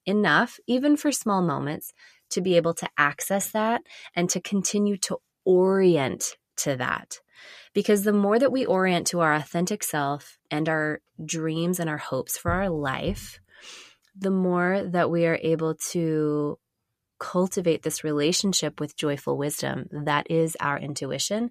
enough, even for small moments, to be able to access that and to continue to orient to that. Because the more that we orient to our authentic self and our dreams and our hopes for our life, the more that we are able to cultivate this relationship with joyful wisdom that is our intuition